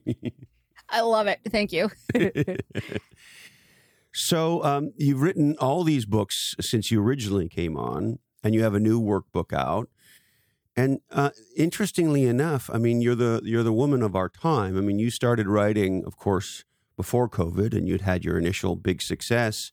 I love it. Thank you. so um, you've written all these books since you originally came on, and you have a new workbook out. And uh, interestingly enough, I mean, you're the, you're the woman of our time. I mean, you started writing, of course, before COVID, and you'd had your initial big success